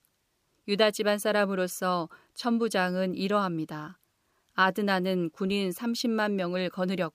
유다 집안 사람으로서 천부장은 이러합니다. 아드나는 군인 30만명을